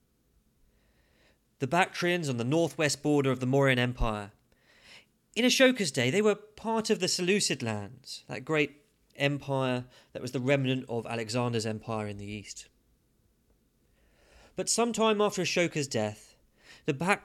The Bactrians on the northwest border of the Mauryan Empire. In Ashoka's day, they were part of the Seleucid lands, that great empire that was the remnant of Alexander's empire in the east. But sometime after Ashoka's death, the